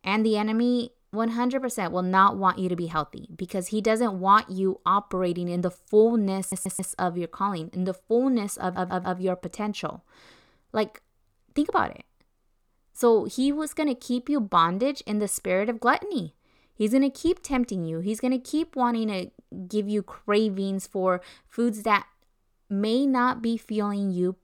and the enemy one hundred percent will not want you to be healthy because he doesn't want you operating in the fullness of your calling, in the fullness of your potential. Like, think about it. So he was going to keep you bondage in the spirit of gluttony he's going to keep tempting you he's going to keep wanting to give you cravings for foods that may not be feeling you